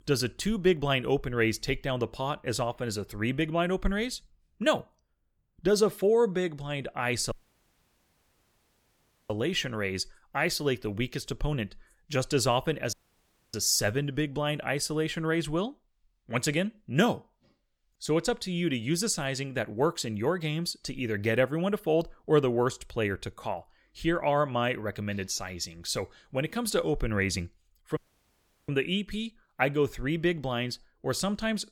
Does a two big blind open raise take down the pot as often as a three big blind open raise? No. Does a four big blind isolation raise isolate the weakest opponent just as often as a seven big blind isolation raise will? Once again, no. So it's up to you to use a sizing that works in your games to either get everyone to fold or the worst player to call. Here are my recommended sizing. So, when it comes to open raising, from the EP, I go three big blinds or sometimes